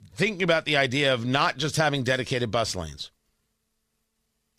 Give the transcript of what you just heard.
thinking about the idea of not just having dedicated bus lanes,